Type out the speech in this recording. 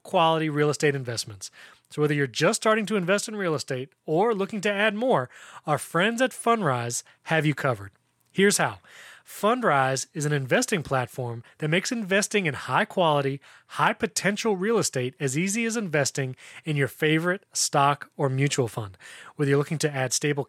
quality real estate investments. So, whether you're just starting to invest in real estate or looking to add more, our friends at Fundrise have you covered. Here's how. Fundrise is an investing platform that makes investing in high quality, high potential real estate as easy as investing in your favorite stock or mutual fund. Whether you're looking to add stable